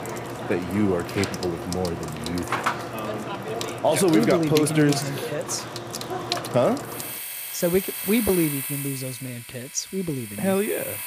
that you are capable of more than you think. Also, yeah, we've we got posters. Huh? So we we believe you can lose those man tits. We believe in you. Hell yeah.